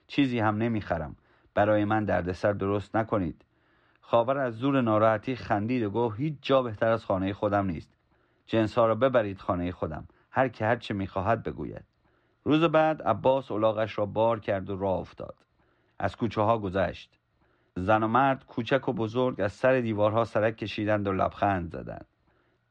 چیزی هم نمی خرم. برای من دردسر درست نکنید خاور از زور ناراحتی خندید و گفت هیچ جا بهتر از خانه خودم نیست جنسها را ببرید خانه خودم هر که هر میخواهد بگوید روز بعد عباس اولاغش را بار کرد و راه افتاد از کوچه ها گذشت زن و مرد کوچک و بزرگ از سر دیوارها سرک کشیدند و لبخند زدند